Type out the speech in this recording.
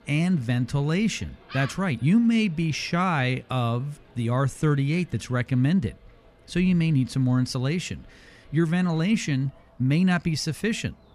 and ventilation. That's right, you may be shy of the R38 that's recommended. So, you may need some more insulation. Your ventilation may not be sufficient.